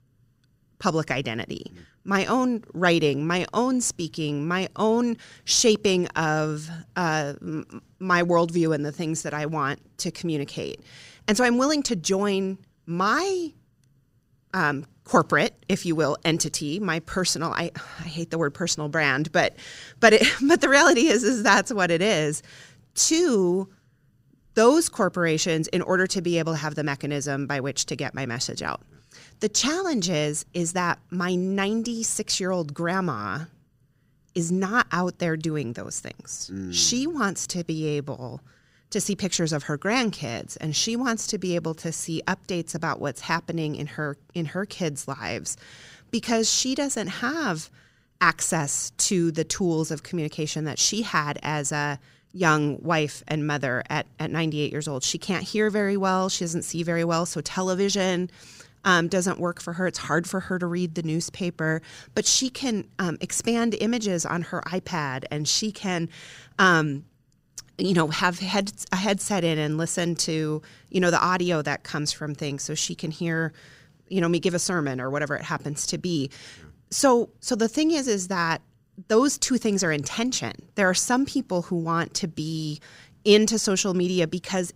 public identity, my own writing, my own speaking, my own shaping of uh, my worldview and the things that I want to communicate. And so I'm willing to join my. Um, Corporate, if you will, entity, my personal, I, I hate the word personal brand, but but, it, but the reality is is that's what it is, to those corporations in order to be able to have the mechanism by which to get my message out. The challenge is, is that my 96 year old grandma is not out there doing those things. Mm. She wants to be able to see pictures of her grandkids and she wants to be able to see updates about what's happening in her in her kids lives because she doesn't have access to the tools of communication that she had as a young wife and mother at, at 98 years old she can't hear very well she doesn't see very well so television um, doesn't work for her it's hard for her to read the newspaper but she can um, expand images on her ipad and she can um, you know have heads, a headset in and listen to you know the audio that comes from things so she can hear you know me give a sermon or whatever it happens to be so so the thing is is that those two things are intention there are some people who want to be into social media because